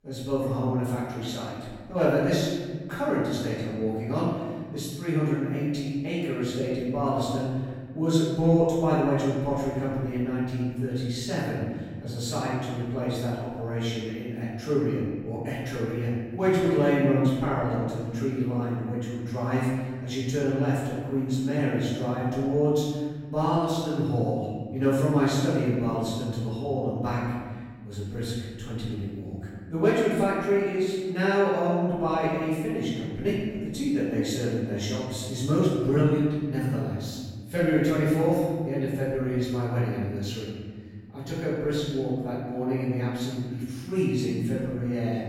as both a home and a factory site. However, this current estate I'm walking on, this 380 acre estate in Barlaston, was bought by the Wedgwood Pottery Company in 1937 as a site to replace that operation in Etruria or Etruria. Wedgwood Lane runs parallel to the tree lined Wedgwood Drive as you turn left up Queen's Mary's Drive towards Barlaston Hall. You know, from my study in Barlaston to the hall and back was a brisk 20 minute walk. The Wedgwood factory is now owned by a Finnish company, but the tea that they serve in their shops is most brilliant nevertheless. February 24th, the end of February is my wedding anniversary. I took a brisk walk that morning in the absolutely freezing February air.